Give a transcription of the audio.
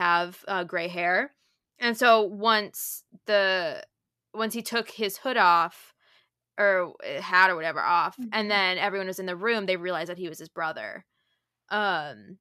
uh, gray hair. And so once the once he took his hood off. Or hat or whatever off, mm-hmm. and then everyone was in the room. They realized that he was his brother, Um